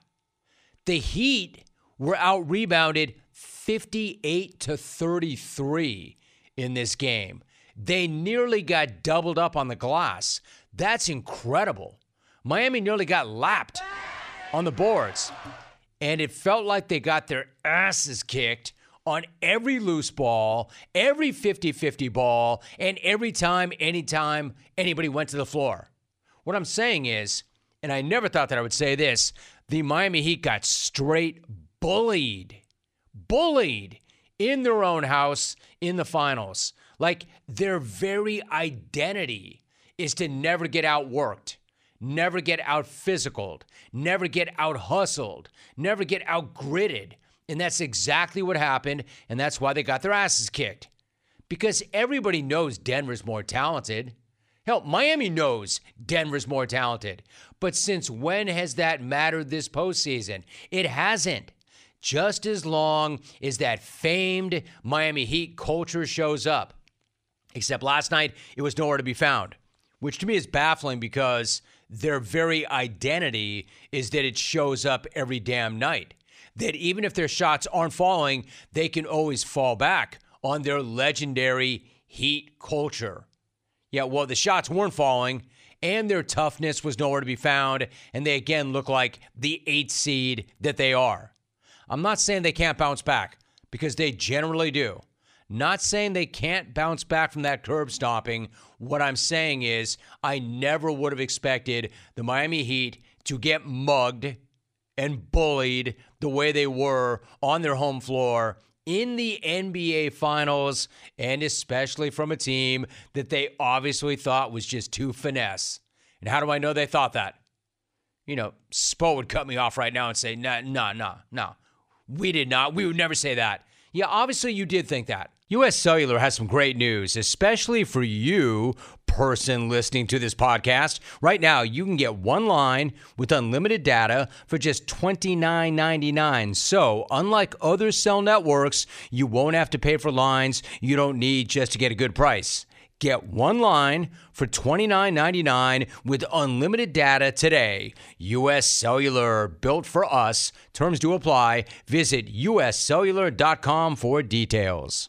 The heat were out-rebounded 58 to 33 in this game. They nearly got doubled up on the glass. That's incredible. Miami nearly got lapped on the boards. And it felt like they got their asses kicked on every loose ball, every 50-50 ball, and every time anytime anybody went to the floor. What I'm saying is, and I never thought that I would say this, the Miami Heat got straight bullied. Bullied in their own house in the finals. Like their very identity is to never get outworked. Never get out physical, never get out hustled, never get out gritted. And that's exactly what happened. And that's why they got their asses kicked. Because everybody knows Denver's more talented. Hell, Miami knows Denver's more talented. But since when has that mattered this postseason? It hasn't. Just as long as that famed Miami Heat culture shows up. Except last night, it was nowhere to be found, which to me is baffling because. Their very identity is that it shows up every damn night. That even if their shots aren't falling, they can always fall back on their legendary heat culture. Yeah, well, the shots weren't falling, and their toughness was nowhere to be found, and they again look like the eight seed that they are. I'm not saying they can't bounce back, because they generally do not saying they can't bounce back from that curb stomping. what I'm saying is I never would have expected the Miami Heat to get mugged and bullied the way they were on their home floor in the NBA Finals and especially from a team that they obviously thought was just too finesse and how do I know they thought that you know Spo would cut me off right now and say nah no no no we did not we would never say that yeah obviously you did think that US Cellular has some great news, especially for you, person listening to this podcast. Right now, you can get one line with unlimited data for just $29.99. So, unlike other cell networks, you won't have to pay for lines. You don't need just to get a good price. Get one line for $29.99 with unlimited data today. US Cellular, built for us. Terms do apply. Visit uscellular.com for details